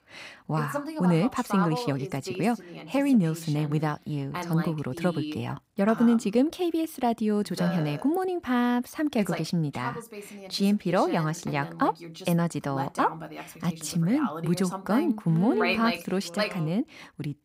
와. 오늘 팝스 잉글리시 여기까지고요 해리 닐슨의 Without You 전곡으로 들어볼게요. 여러분은 지금 KBS 라디오 조정현의 Good Morning Pop 함께하고 계십니다. GMP로 영어 실력 업, 에너지도 업. 아침은 무조건 굿모닝팝스로 시작하는 우리